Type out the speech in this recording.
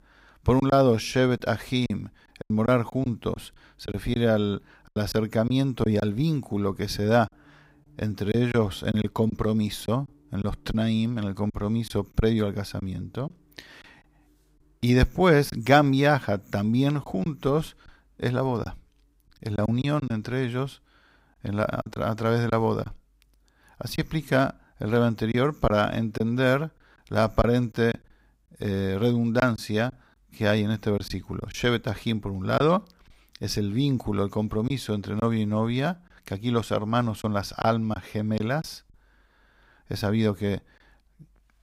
Por un lado, Shevet Ahim, el morar juntos, se refiere al, al acercamiento y al vínculo que se da entre ellos en el compromiso, en los Tnaim, en el compromiso previo al casamiento... Y después Gam y Aja, también juntos, es la boda, es la unión entre ellos en la, a, tra- a través de la boda. Así explica el rey anterior para entender la aparente eh, redundancia que hay en este versículo. Tajín por un lado, es el vínculo, el compromiso entre novia y novia, que aquí los hermanos son las almas gemelas. He sabido que...